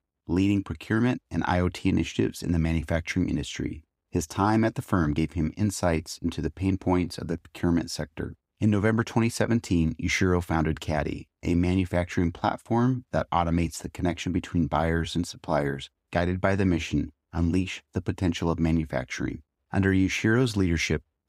leading procurement and IoT initiatives in the manufacturing industry. His time at the firm gave him insights into the pain points of the procurement sector. In November 2017, Yoshiro founded Caddy, a manufacturing platform that automates the connection between buyers and suppliers, guided by the mission Unleash the Potential of Manufacturing. Under Yoshiro's leadership,